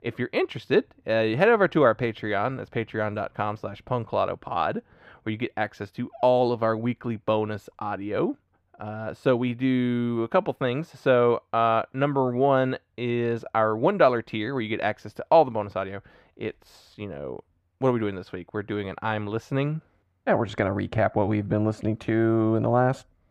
if you're interested uh, you head over to our patreon that's patreon.com slash punklotopod where you get access to all of our weekly bonus audio uh, so we do a couple things so uh, number one is our one dollar tier where you get access to all the bonus audio it's you know what are we doing this week we're doing an i'm listening yeah we're just going to recap what we've been listening to in the last